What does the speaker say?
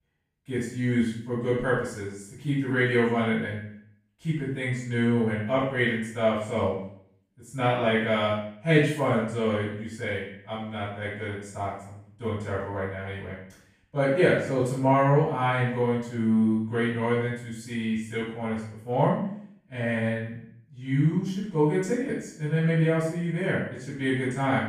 gets used for good purposes to keep the radio running and keeping things new and upgrading stuff. So it's not like uh, hedge funds or you say I'm not that good at stocks. I'm doing terrible right now. Anyway. But yeah, so tomorrow I am going to Great Northern to see Steel Corners perform. And you should go get tickets. And then maybe I'll see you there. It should be a good time.